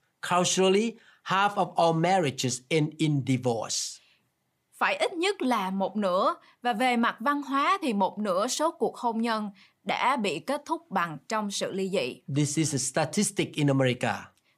culturally, half of all marriages and in divorce. Phải ít nhất là một nửa và về mặt văn hóa thì một nửa số cuộc hôn nhân đã bị kết thúc bằng trong sự ly dị. This is a statistic in America